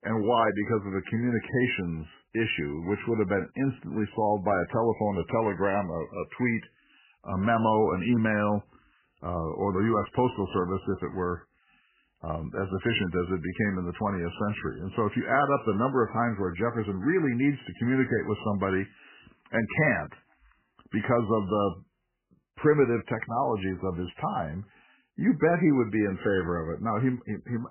And why? Because of a communications issue, which would have been instantly solved by a telephone, a telegram, a, a tweet, a memo, an email, uh, or the US Postal Service if it were um, as efficient as it became in the 20th century. And so, if you add up the number of times where Jefferson really needs to communicate with somebody and can't because of the primitive technologies of his time, you bet he would be in favor of it. Now, he, he,